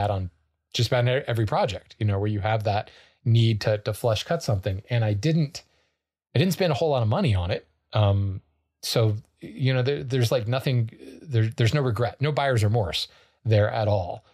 on just about every project. You know where you have that need to, to flush cut something, and I didn't. I didn't spend a whole lot of money on it, um, so you know there, there's like nothing. There, there's no regret, no buyer's remorse there at all.